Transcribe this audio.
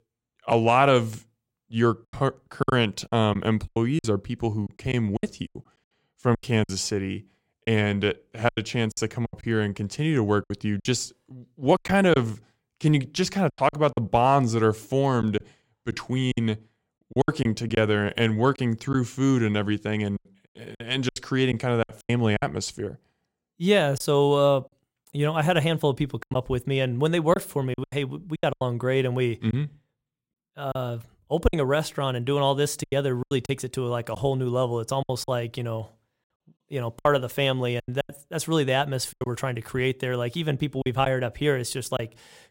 a lot of your cur- current um, employees are people who came with you from Kansas City and had a chance to come up here and continue to work with you just what kind of can you just kind of talk about the bonds that are formed between working together and working through food and everything and and just creating kind of that family atmosphere yeah so uh you know i had a handful of people come up with me and when they worked for me we, hey we got along great and we mm-hmm. uh, opening a restaurant and doing all this together really takes it to a, like a whole new level it's almost like you know you know, part of the family and that, that's really the atmosphere we're trying to create there like even people we've hired up here it's just like